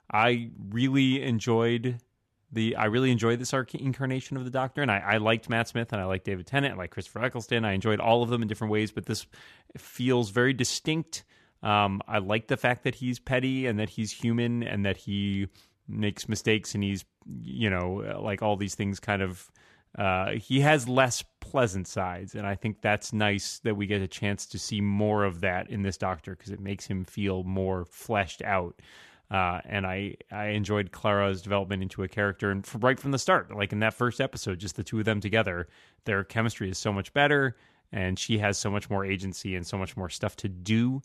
I really enjoyed the, I really enjoyed this arc incarnation of the doctor. And I, I liked Matt Smith and I liked David Tennant, like Christopher Eccleston. I enjoyed all of them in different ways, but this feels very distinct um, I like the fact that he's petty and that he's human and that he makes mistakes and he's you know like all these things. Kind of, uh, he has less pleasant sides, and I think that's nice that we get a chance to see more of that in this doctor because it makes him feel more fleshed out. Uh, and I I enjoyed Clara's development into a character and from, right from the start, like in that first episode, just the two of them together, their chemistry is so much better and she has so much more agency and so much more stuff to do.